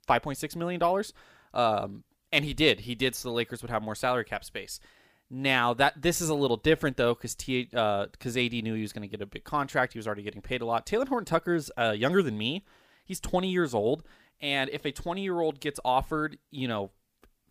$5.6 million. Um, and he did. He did so the Lakers would have more salary cap space. Now, that this is a little different, though, because uh, AD knew he was going to get a big contract. He was already getting paid a lot. Taylor Horton Tucker's uh, younger than me, he's 20 years old. And if a 20 year old gets offered, you know,